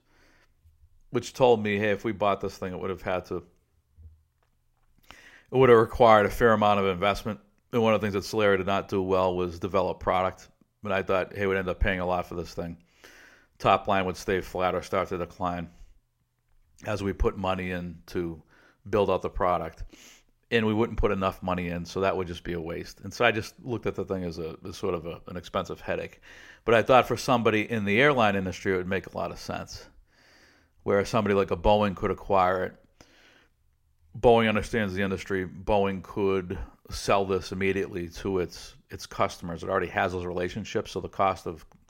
which told me hey, if we bought this thing, it would have had to, it would have required a fair amount of investment and one of the things that solara did not do well was develop product. and i thought hey, we'd end up paying a lot for this thing. top line would stay flat or start to decline as we put money in to build out the product. and we wouldn't put enough money in, so that would just be a waste. and so i just looked at the thing as a as sort of a, an expensive headache. but i thought for somebody in the airline industry, it would make a lot of sense. where somebody like a boeing could acquire it, boeing understands the industry. boeing could. Sell this immediately to its its customers, it already has those relationships, so the cost of